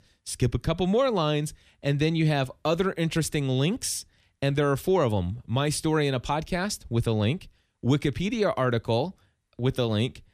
Skip a couple more lines, and then you have other interesting links. And there are four of them My Story in a Podcast with a link, Wikipedia article with a link,